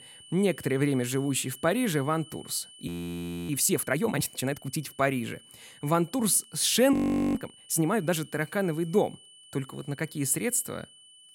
некоторое время живущий в Париже Ван Турс. И все втроем они начинают кутить в Париже. Ван Турс с Шенком снимают даже таракановый дом. Только вот на какие средства,